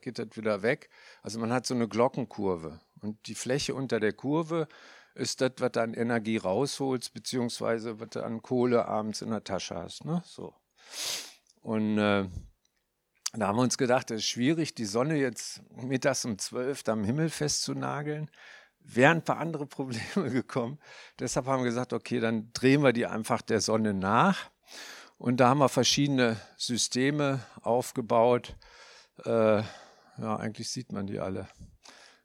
geht das wieder weg. Also man hat so eine Glockenkurve. Und die Fläche unter der Kurve ist das, was dann Energie rausholt, beziehungsweise was du an Kohle abends in der Tasche hast. Ne? So. Und äh, da haben wir uns gedacht, es ist schwierig, die Sonne jetzt mittags um 12. am Himmel festzunageln. Wären ein paar andere Probleme gekommen. Deshalb haben wir gesagt, okay, dann drehen wir die einfach der Sonne nach. Und da haben wir verschiedene Systeme aufgebaut. Äh, ja, eigentlich sieht man die alle.